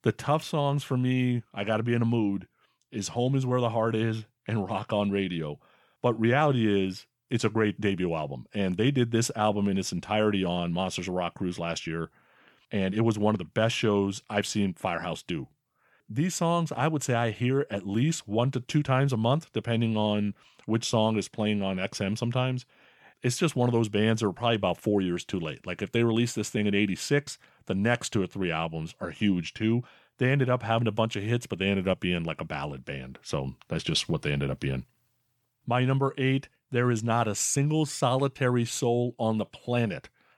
The tough songs for me, I got to be in a mood, is Home is Where the Heart Is and Rock on Radio. But reality is, it's a great debut album. And they did this album in its entirety on Monsters of Rock Cruise last year. And it was one of the best shows I've seen Firehouse do. These songs, I would say I hear at least one to two times a month, depending on which song is playing on XM sometimes. It's just one of those bands that are probably about four years too late. Like, if they released this thing in 86, the next two or three albums are huge, too. They ended up having a bunch of hits, but they ended up being like a ballad band. So that's just what they ended up being. My number eight, there is not a single solitary soul on the planet